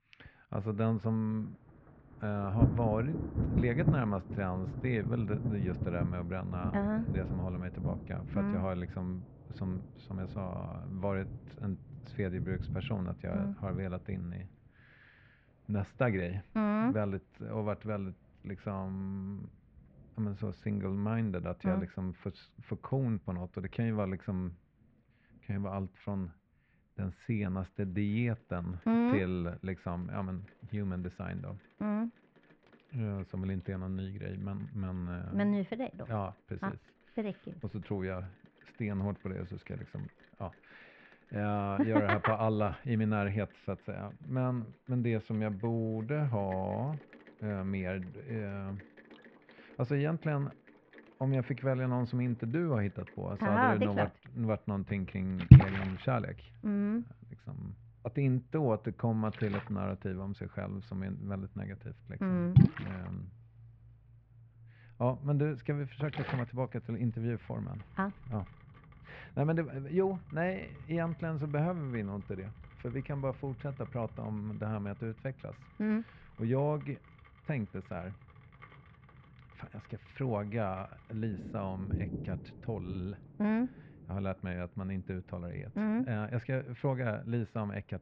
Alltså Den som eh, har varit, legat närmast trans, det är väl det, just det där med att bränna uh-huh. det som håller mig tillbaka. För mm. att jag har liksom, som, som jag sa, varit en svedjebruksperson. Att jag mm. har velat in i nästa grej. Mm. Väldigt, och varit väldigt liksom, jag menar så single-minded. Att mm. jag liksom får på något. Och det kan ju vara, liksom, kan ju vara allt från den senaste dieten mm. till liksom, ja, men human design. Då. Mm. Som väl inte är någon ny grej. Men ny för dig då? Ja, precis. Ah, det Och så tror jag stenhårt på det. Så ska jag, liksom, ja, jag göra det här på alla i min närhet. så att säga Men, men det som jag borde ha är mer. Är, alltså egentligen. Om jag fick välja någon som inte du har hittat på så Aha, hade det, det nog varit, nog varit någonting kring egen kärlek. Mm. Liksom. Att inte återkomma till ett narrativ om sig själv som är väldigt negativt. Liksom. Mm. Ehm. Ja, men du, Ska vi försöka komma tillbaka till intervjuformen? Ah. Ja. jo, nej, Egentligen så behöver vi nog inte det. För vi kan bara fortsätta prata om det här med att utvecklas. Mm. Och jag tänkte så här. Jag ska fråga Lisa om Eckart Toll. Mm. Jag har lärt mig att man inte uttalar ett. Mm. Jag ska fråga Lisa om